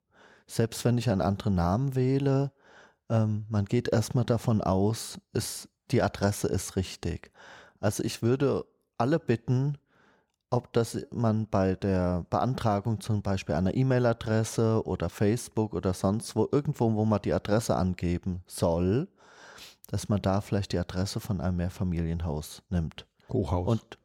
Selbst wenn ich einen anderen Namen wähle, ähm, man geht erstmal davon aus, ist, die Adresse ist richtig. Also ich würde alle bitten. Ob das man bei der Beantragung zum Beispiel einer E-Mail-Adresse oder Facebook oder sonst wo, irgendwo, wo man die Adresse angeben soll, dass man da vielleicht die Adresse von einem Mehrfamilienhaus nimmt. Hochhaus. Und